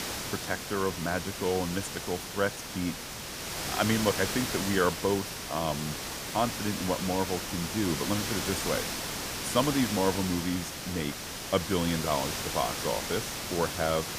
protector of magical and mystical threats, Pete. I mean, look, I think that we are both um, confident in what Marvel can do, but let me put it this way. Some of these Marvel movies make a billion dollars at the box office or have